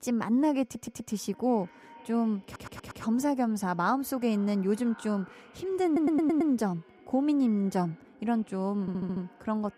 만나게 드시고, 좀 겸사겸사 마음 속에 있는 요즘 좀 힘든 점, 고민인 점, 이런 좀 그런